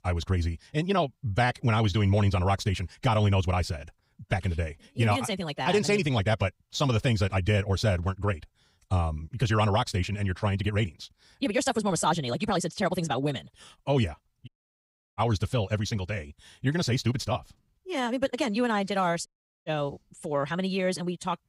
I was crazy." And you know, back when I was doing mornings on a rock station, God only knows what I said back in the day. You, you know, you didn't I, say anything like that. I didn't I mean- say anything like that, but some of the things that i did or said weren't great um because you're on a rock station and you're trying to get ratings yeah but your stuff was more misogyny like you probably said terrible things about women oh yeah you hours to fill every single day you're gonna say stupid stuff yeah i mean but again you and i did our syndicated show for how many years and we talked